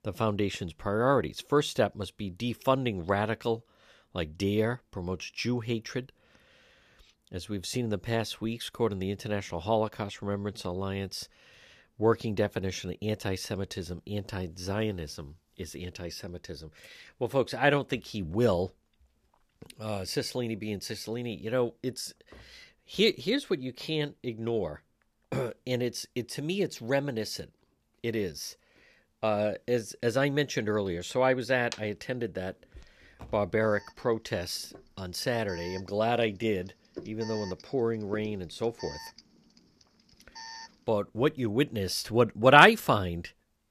The foundation's priorities. First step must be defunding radical like D.A.R.E., promotes Jew hatred. As we've seen in the past weeks, quoting the International Holocaust Remembrance Alliance, working definition of anti-Semitism, anti-Zionism is anti-Semitism. Well, folks, I don't think he will. Uh, Cicilline being Cicilline, you know, it's here. here's what you can't ignore. and it's it to me, it's reminiscent. It is. Uh, as as I mentioned earlier, so I was at I attended that barbaric protest on Saturday. I'm glad I did, even though in the pouring rain and so forth. But what you witnessed, what what I find